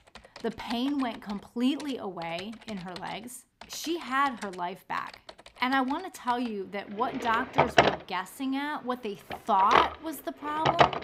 The pain went completely away in her legs. She had her life back. And I want to tell you that what doctors were guessing at, what they thought was the problem,